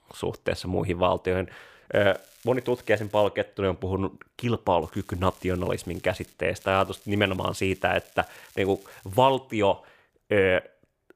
suhteessa muihin valtioihin. Moni tutkija sen palkettuna on puhunut kilpailukykynationalismin käsitteestä ja nimenomaan siitä, että niin kuin valtio